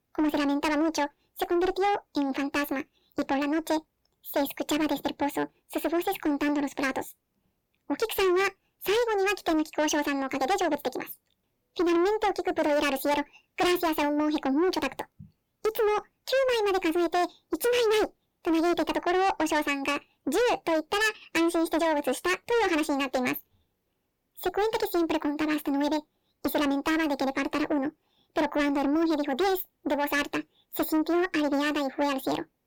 Como se lamentaba mucho, se convirtió en un fantasma.Y por la noche, セスクチャバデスデルポソススボセスコンタンドロスプラートス。お菊さんは最後には起点の菊お翔さんのおかげで成仏できます。フィナルメンテを聞くプドイラルシエログラシアサウンモンヘコンムーチョタクト。いつも九枚まで数えて一枚ないと嘆いていたところをお翔さんが十と言ったら安心して成仏したというお話になっています。セクエンタケ、シンプル、コンタバースタ、イスンタバデ、ケレ他にも。こういう怖いお